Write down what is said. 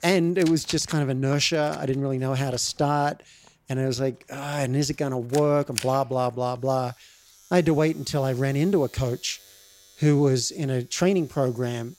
and it was just kind of inertia. I didn't really know how to start. And it was like, ah, oh, and is it going to work and blah, blah, blah, blah. I had to wait until I ran into a coach who was in a training program.